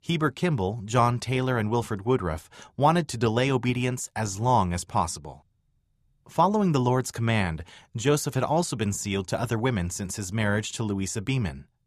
Heber Kimball, John Taylor, and Wilford Woodruff wanted to delay obedience as long as possible. Following the Lord's command, Joseph had also been sealed to other women since his marriage to Louisa Beeman.